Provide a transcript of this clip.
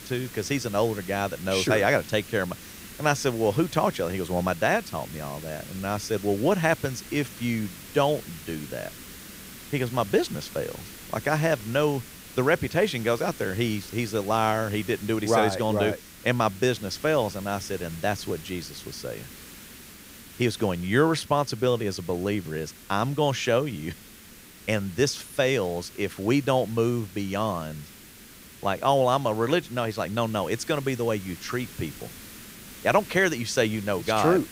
to because he's an older guy that knows sure. hey i got to take care of my and i said well who taught you that? he goes well my dad taught me all that and i said well what happens if you don't do that because my business fails. Like, I have no, the reputation goes out there. He's, he's a liar. He didn't do what he right, said he's going right. to do. And my business fails. And I said, and that's what Jesus was saying. He was going, Your responsibility as a believer is, I'm going to show you. And this fails if we don't move beyond, like, oh, well, I'm a religion. No, he's like, No, no, it's going to be the way you treat people. I don't care that you say you know it's God. It's